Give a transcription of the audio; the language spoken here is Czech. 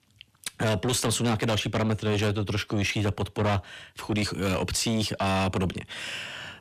Plus tam jsou nějaké další parametry, že je to trošku vyšší ta podpora v chudých obcích a podobně.